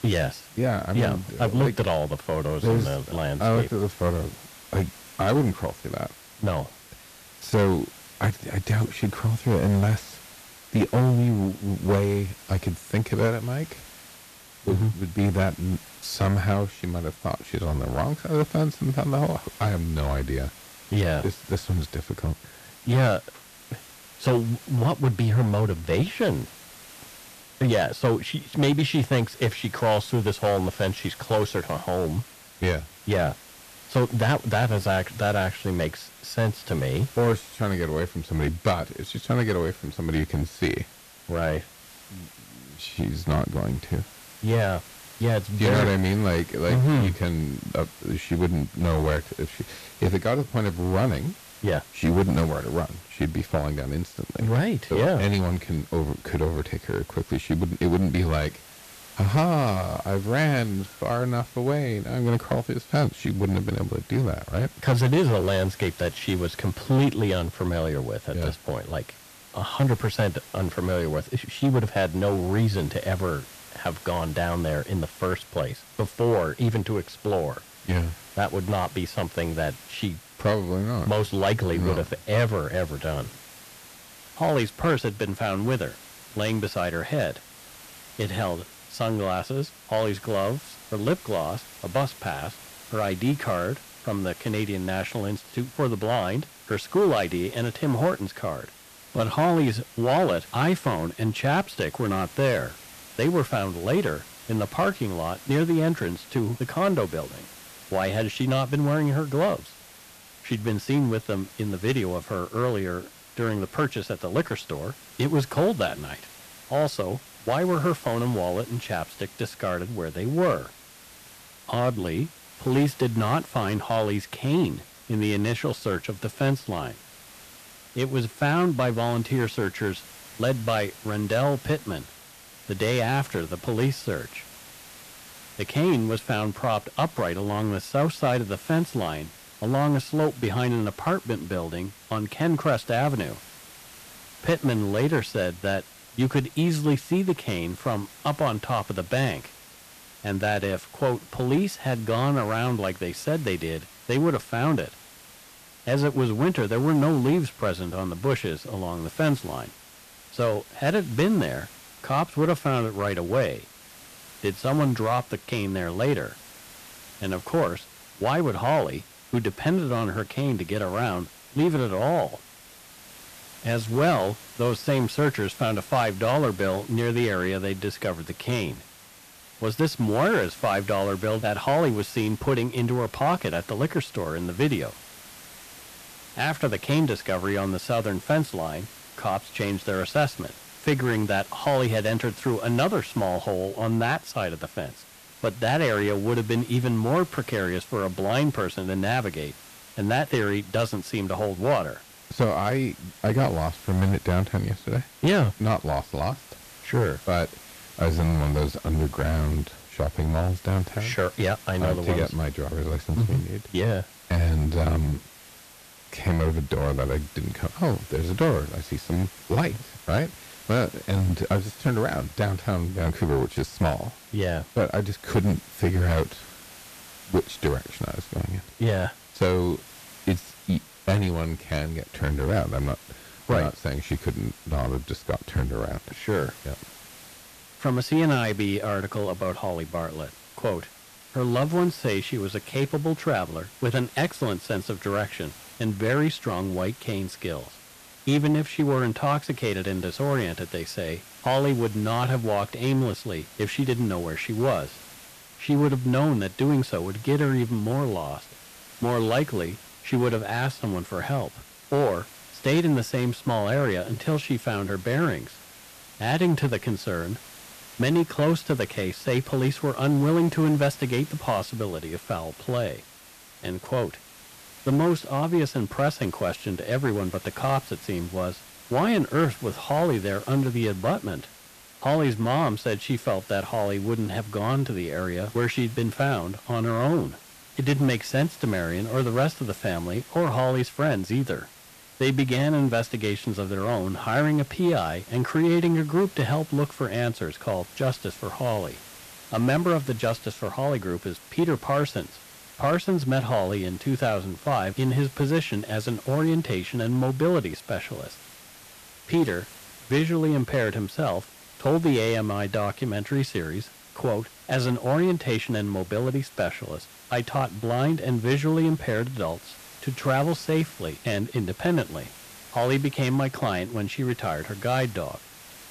Yes. Yeah. I mean, yeah. I've looked like, at all the photos in the I landscape. I looked at the photo. Like, I wouldn't crawl through that. No. So I, I doubt she'd crawl through it unless. The only way I could think about it, Mike, would, mm-hmm. would be that somehow she might have thought she's on the wrong side of the fence, and found the hole. I have no idea. Yeah. This this one is difficult. Yeah. So, what would be her motivation? Yeah. So she maybe she thinks if she crawls through this hole in the fence, she's closer to her home. Yeah. Yeah. So that that is act that actually makes sense to me. Or she's trying to get away from somebody, but if she's trying to get away from somebody, you can see, right? She's not going to. Yeah, yeah. It's do very... you know what I mean? Like, like mm-hmm. you can. Uh, she wouldn't know where to if she. If it got to the point of running, yeah, she wouldn't know where to run. She'd be falling down instantly, right? So yeah, anyone can over could overtake her quickly. She wouldn't. It wouldn't be like. Aha! I've ran far enough away. Now I'm going to crawl through this fence. She wouldn't have been able to do that, right? Because it is a landscape that she was completely unfamiliar with at yeah. this point—like hundred percent unfamiliar with. She would have had no reason to ever have gone down there in the first place before even to explore. Yeah, that would not be something that she probably not most likely not. would have ever ever done. Holly's purse had been found with her, laying beside her head. It held. Sunglasses, Holly's gloves, her lip gloss, a bus pass, her ID card from the Canadian National Institute for the Blind, her school ID, and a Tim Hortons card. But Holly's wallet, iPhone, and chapstick were not there. They were found later in the parking lot near the entrance to the condo building. Why had she not been wearing her gloves? She'd been seen with them in the video of her earlier during the purchase at the liquor store. It was cold that night. Also, why were her phone and wallet and chapstick discarded where they were? Oddly, police did not find Holly's cane in the initial search of the fence line. It was found by volunteer searchers led by Rendell Pittman the day after the police search. The cane was found propped upright along the south side of the fence line along a slope behind an apartment building on Kencrest Avenue. Pittman later said that you could easily see the cane from up on top of the bank, and that if, quote, police had gone around like they said they did, they would have found it. As it was winter, there were no leaves present on the bushes along the fence line. So, had it been there, cops would have found it right away. Did someone drop the cane there later? And of course, why would Holly, who depended on her cane to get around, leave it at all? As well, those same searchers found a $5 bill near the area they'd discovered the cane. Was this Moira's $5 bill that Holly was seen putting into her pocket at the liquor store in the video? After the cane discovery on the southern fence line, cops changed their assessment, figuring that Holly had entered through another small hole on that side of the fence. But that area would have been even more precarious for a blind person to navigate, and that theory doesn't seem to hold water. So I I got lost for a minute downtown yesterday. Yeah, not lost, lost. Sure, but I was in one of those underground shopping malls downtown. Sure, yeah, I know uh, the ones. To get my driver's license, mm-hmm. we need. Yeah, and um, came out of a door that I didn't come. Oh, there's a door. I see some light. Right. Well, and I just turned around downtown Vancouver, which is small. Yeah, but I just couldn't figure out which direction I was going in. Yeah. So it's anyone can get turned around i'm not, I'm right. not saying she couldn't not have just got turned around sure yeah. from a CNIB article about holly bartlett quote her loved ones say she was a capable traveler with an excellent sense of direction and very strong white cane skills even if she were intoxicated and disoriented they say holly would not have walked aimlessly if she didn't know where she was she would have known that doing so would get her even more lost more likely. She would have asked someone for help, or stayed in the same small area until she found her bearings. Adding to the concern, many close to the case say police were unwilling to investigate the possibility of foul play. End quote. The most obvious and pressing question to everyone but the cops, it seemed, was why on earth was Holly there under the abutment? Holly's mom said she felt that Holly wouldn't have gone to the area where she'd been found on her own. It didn't make sense to Marion or the rest of the family or Holly's friends either. They began investigations of their own, hiring a PI and creating a group to help look for answers called Justice for Holly. A member of the Justice for Holly group is Peter Parsons. Parsons met Holly in 2005 in his position as an orientation and mobility specialist. Peter, visually impaired himself, told the AMI documentary series quote "As an orientation and mobility specialist, I taught blind and visually impaired adults to travel safely and independently. Holly became my client when she retired her guide dog.